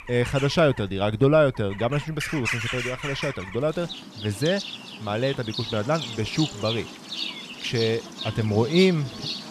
חדשה יותר, דירה גדולה יותר. גם אנשים שבשכירות רוצים לשפר לדירה חדשה יותר, גדולה יותר, וזה מעלה את הביקוש בנדל"ן בשוק בריא. כשאתם רואים,